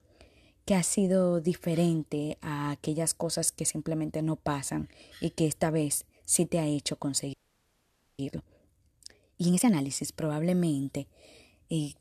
qué ha sido diferente a aquellas cosas que simplemente no pasan y que esta vez sí te ha hecho conseguirlo. Y en ese análisis probablemente y